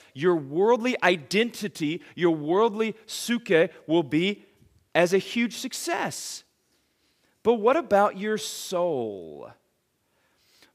your worldly identity your worldly suke will be as a huge success. But what about your soul?